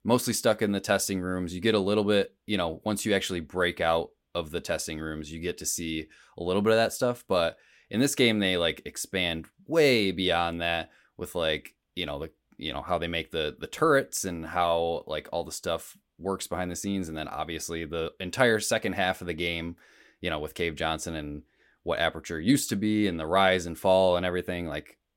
mostly stuck in the testing rooms you get a little bit you know once you actually break out of the testing rooms you get to see a little bit of that stuff but in this game they like expand way beyond that with like you know the you know how they make the the turrets and how like all the stuff works behind the scenes and then obviously the entire second half of the game you know with cave johnson and what aperture used to be and the rise and fall and everything like